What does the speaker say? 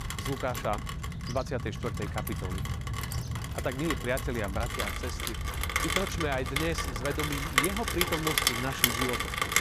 z Lukáša 24. kapitoly. A tak, milí priatelia, bratia a sestry, vykročme aj dnes s vedomím jeho prítomnosti v našich životoch.